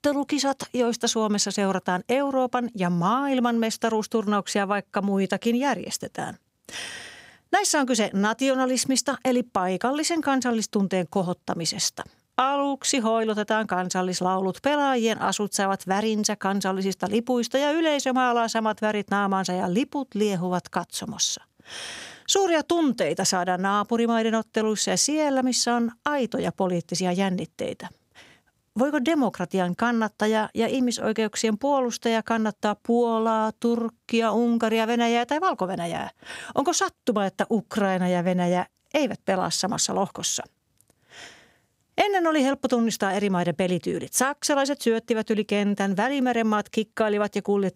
joista Suomessa seurataan Euroopan ja maailman mestaruusturnauksia, vaikka muitakin järjestetään. Näissä on kyse nationalismista eli paikallisen kansallistunteen kohottamisesta. Aluksi hoilotetaan kansallislaulut pelaajien, asut saavat värinsä kansallisista lipuista ja yleisö maalaa samat värit naamaansa ja liput liehuvat katsomossa. Suuria tunteita saadaan naapurimaiden otteluissa ja siellä, missä on aitoja poliittisia jännitteitä. Voiko demokratian kannattaja ja ihmisoikeuksien puolustaja kannattaa Puolaa, Turkkia, Unkaria, Venäjää tai valko Onko sattuma, että Ukraina ja Venäjä eivät pelaa samassa lohkossa? Ennen oli helppo tunnistaa eri maiden pelityylit. Saksalaiset syöttivät yli kentän, välimeren maat kikkailivat ja